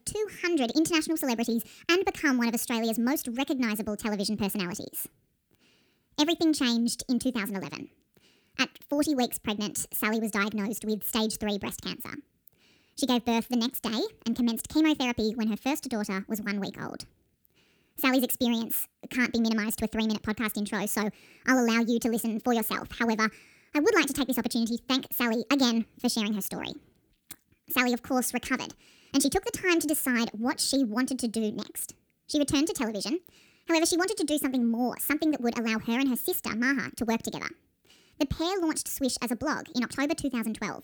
200 international celebrities and become one of Australia's most recognisable television personalities. Everything changed in 2011. At 40 weeks pregnant, Sally was diagnosed with stage three breast cancer. She gave birth the next day and commenced chemotherapy when her first daughter was one week old. Sally's experience can't be minimized to a three minute podcast intro, so I'll allow you to listen for yourself. However, I would like to take this opportunity to thank Sally again for sharing her story. Sally, of course, recovered, and she took the time to decide what she wanted to do next. She returned to television. However, she wanted to do something more, something that would allow her and her sister, Maha, to work together. The pair launched Swish as a blog in October